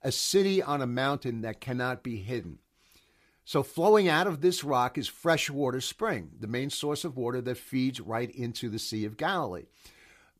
a city on a mountain that cannot be hidden. So, flowing out of this rock is freshwater spring, the main source of water that feeds right into the Sea of Galilee.